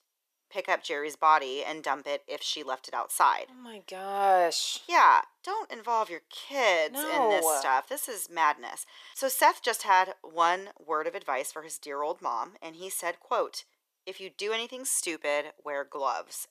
pick up Jerry's body and dump it if she left it outside. Oh my gosh. Yeah, don't involve your kids no. in this stuff. This is madness. So Seth just had one word of advice for his dear old mom, and he said, quote, if you do anything stupid, wear gloves,